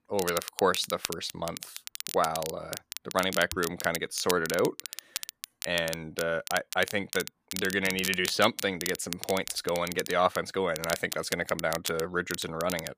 over the course of the first month while uh, the running back room kind of gets sorted out. And uh, I I think that they're going to need to do something to get some points going, get the offense going, and I think that's going to come down to Richardson running